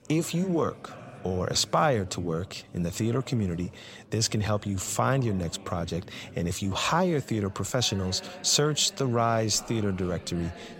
If you work or aspire to work in the theater community, this can help you find your next project. And if you hire theater professionals, search the Rise Theater directory